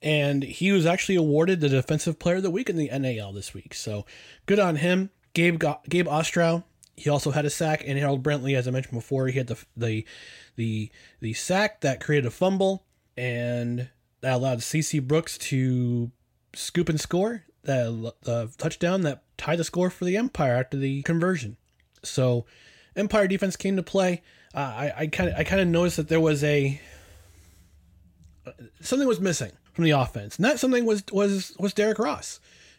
and he was actually awarded the defensive player of the week in the nal this week so good on him gabe, gabe ostrow he also had a sack and harold brentley as i mentioned before he had the, the, the, the sack that created a fumble and that allowed cc brooks to scoop and score the, the touchdown that tied the score for the empire after the conversion so empire defense came to play uh, i, I kind of I noticed that there was a something was missing from the offense, and that something was was was Derek Ross,